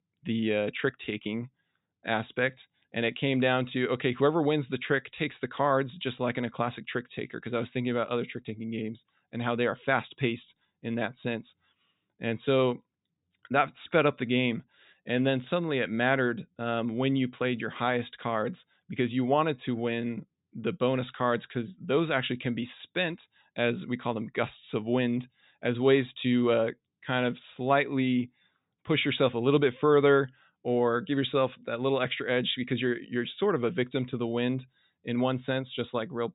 the uh, trick taking aspect and it came down to okay whoever wins the trick takes the cards just like in a classic trick taker because i was thinking about other trick taking games and how they are fast-paced in that sense. And so that sped up the game. And then suddenly it mattered um, when you played your highest cards because you wanted to win the bonus cards because those actually can be spent as we call them gusts of wind as ways to uh, kind of slightly push yourself a little bit further or give yourself that little extra edge because you're, you're sort of a victim to the wind in one sense, just like real